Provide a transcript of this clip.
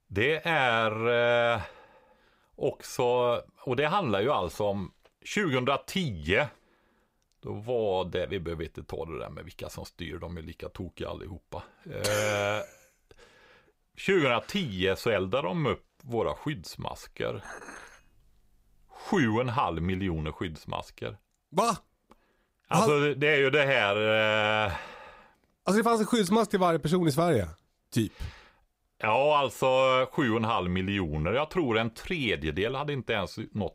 Det är eh, också och det handlar ju alltså om 2010. Då var det, vi behöver inte ta det där med vilka som styr, de är lika tokiga allihopa. Eh, 2010 så eldade de upp våra skyddsmasker. Sju och en halv miljoner skyddsmasker. Va? va? Alltså det är ju det här. Eh... Alltså det fanns en skyddsmask till varje person i Sverige? Typ? Ja alltså sju och en halv miljoner. Jag tror en tredjedel hade inte ens